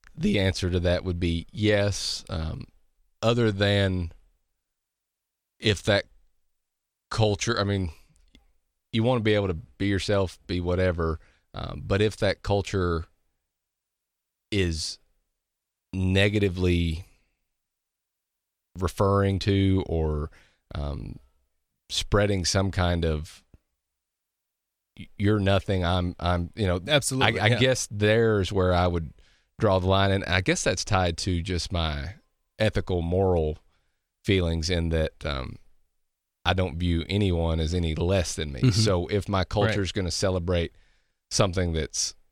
the answer to that would be yes um, other than if that culture i mean you want to be able to be yourself be whatever um, but if that culture is negatively referring to or um, spreading some kind of "you're nothing." I'm, I'm, you know, absolutely. I, I yeah. guess there's where I would draw the line, and I guess that's tied to just my ethical, moral feelings in that um, I don't view anyone as any less than me. Mm-hmm. So if my culture is right. going to celebrate something that's